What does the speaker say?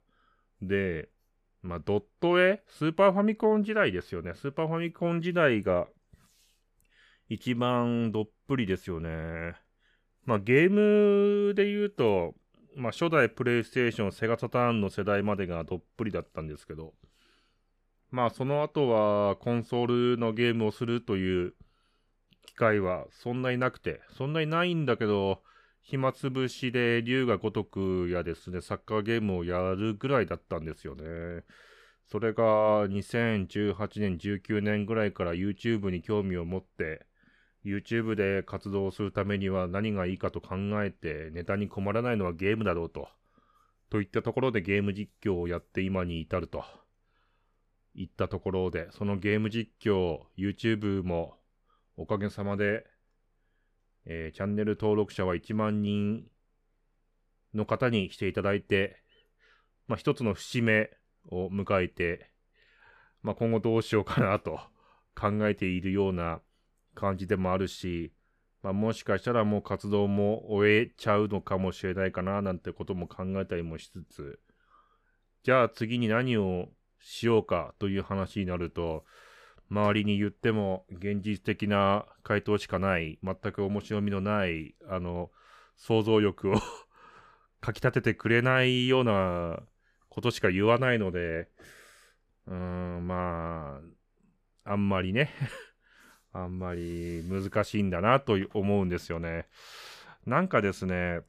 で、まあ、ドット絵スーパーファミコン時代ですよね。スーパーファミコン時代が、一番どっぷりですよね。まあ、ゲームで言うと、まあ、初代プレイステーション、セガサタ,ターンの世代までがどっぷりだったんですけど、まあ、その後はコンソールのゲームをするという機会はそんなになくて、そんなにないんだけど、暇つぶしで竜がごとくやですね、サッカーゲームをやるぐらいだったんですよね。それが2018年、19年ぐらいから YouTube に興味を持って、YouTube で活動するためには何がいいかと考えてネタに困らないのはゲームだろうと。といったところでゲーム実況をやって今に至ると。いったところで、そのゲーム実況、YouTube もおかげさまで、えー、チャンネル登録者は1万人の方にしていただいて、まあ、一つの節目を迎えて、まあ、今後どうしようかなと考えているような感じでもあるし、まあもしかしたらもう活動も終えちゃうのかもしれないかななんてことも考えたりもしつつ、じゃあ次に何をしようかという話になると、周りに言っても現実的な回答しかない、全く面白みのない、あの、想像力をか き立ててくれないようなことしか言わないので、うーん、まあ、あんまりね。あんまり難しいんだなと思うんですよね。なんかですね